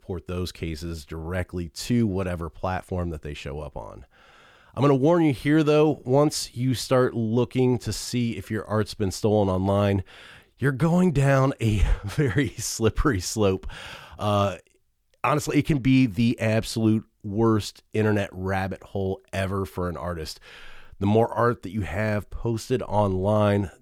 those cases directly to whatever platform that they show up on. I'm going to warn you here though, once you start looking to see if your art's been stolen online, you're going down a very slippery slope. Uh, honestly, it can be the absolute worst internet rabbit hole ever for an artist. The more art that you have posted online,